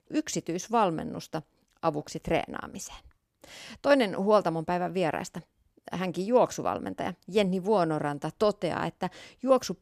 yksityisvalmennusta avuksi treenaamiseen. Toinen huoltamon päivän vieraista, hänkin juoksuvalmentaja Jenni Vuonoranta, toteaa, että